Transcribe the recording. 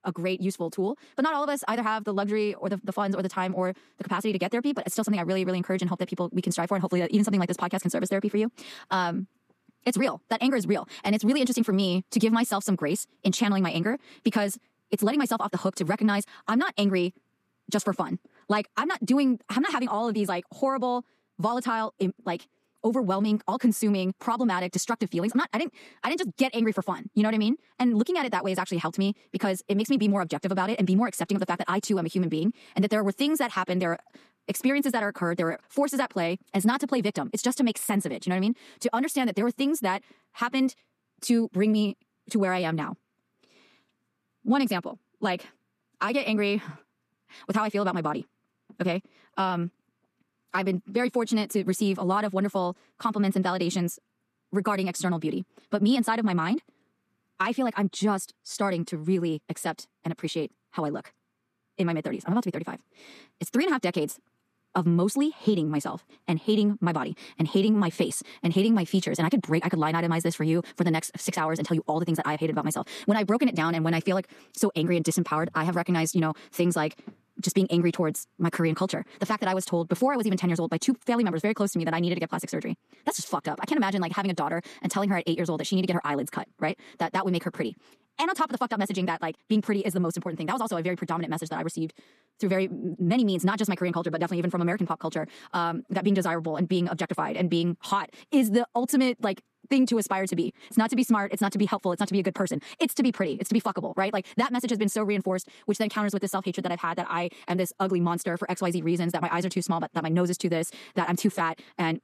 a great useful tool but not all of us either have the luxury or the the funds or the time or the capacity to get therapy, but it's still something I really, really encourage and hope that people we can strive for. And hopefully, that even something like this podcast can serve as therapy for you. Um, it's real. That anger is real. And it's really interesting for me to give myself some grace in channeling my anger because it's letting myself off the hook to recognize I'm not angry just for fun. Like, I'm not doing, I'm not having all of these like horrible, Volatile, like overwhelming, all-consuming, problematic, destructive feelings. I'm not. I didn't. I didn't just get angry for fun. You know what I mean? And looking at it that way has actually helped me because it makes me be more objective about it and be more accepting of the fact that I too am a human being and that there were things that happened, there are experiences that occurred, there are forces at play it's not to play victim, it's just to make sense of it, Do you know what I mean? to understand that there were things that happened to bring me to where I am now. One example, like I get angry with how I feel about my body. okay? Um, I've been very fortunate to receive a lot of wonderful, Compliments and validations regarding external beauty. But me, inside of my mind, I feel like I'm just starting to really accept and appreciate how I look in my mid 30s. I'm about to be 35. It's three and a half decades of mostly hating myself. And hating my body and hating my face and hating my features. And I could break, I could line itemize this for you for the next six hours and tell you all the things that I have hated about myself. When I've broken it down and when I feel like so angry and disempowered, I have recognized, you know, things like just being angry towards my Korean culture. The fact that I was told before I was even 10 years old by two family members very close to me that I needed to get plastic surgery. That's just fucked up. I can't imagine like having a daughter and telling her at eight years old that she need to get her eyelids cut, right? That that would make her pretty. And on top of the fucked up messaging that like being pretty is the most important thing. That was also a very predominant message that I received through very many means, not just my Korean culture, but definitely even from American pop culture, um, that being desirable and being objectified and being hot is the ultimate like thing to aspire to be it's not to be smart it's not to be helpful it's not to be a good person it's to be pretty it's to be fuckable right like that message has been so reinforced which then counters with this self-hatred that i've had that i am this ugly monster for xyz reasons that my eyes are too small but that my nose is too this that i'm too fat and